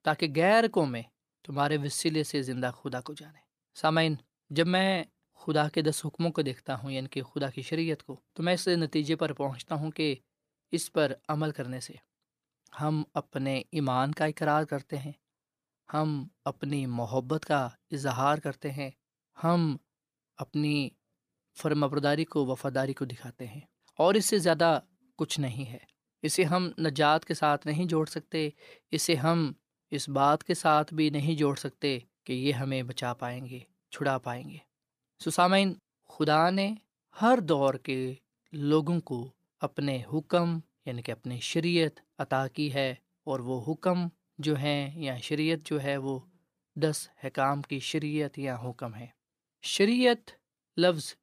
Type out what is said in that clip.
تاکہ غیر قومیں میں تمہارے وسیلے سے زندہ خدا کو جانے سامعین جب میں خدا کے دس حکموں کو دیکھتا ہوں یعنی کہ خدا کی شریعت کو تو میں اس نتیجے پر پہنچتا ہوں کہ اس پر عمل کرنے سے ہم اپنے ایمان کا اقرار کرتے ہیں ہم اپنی محبت کا اظہار کرتے ہیں ہم اپنی فرمبرداری کو وفاداری کو دکھاتے ہیں اور اس سے زیادہ کچھ نہیں ہے اسے ہم نجات کے ساتھ نہیں جوڑ سکتے اسے ہم اس بات کے ساتھ بھی نہیں جوڑ سکتے کہ یہ ہمیں بچا پائیں گے چھڑا پائیں گے سسامین خدا نے ہر دور کے لوگوں کو اپنے حکم یعنی کہ اپنی شریعت عطا کی ہے اور وہ حکم جو ہیں یا شریعت جو ہے وہ دس حکام کی شریعت یا حکم ہے شریعت لفظ